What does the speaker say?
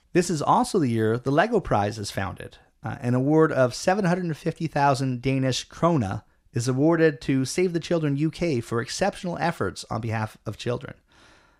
This is also the year the Lego Prize is founded. Uh, an award of 750,000 Danish krona is awarded to Save the Children UK for exceptional efforts on behalf of children.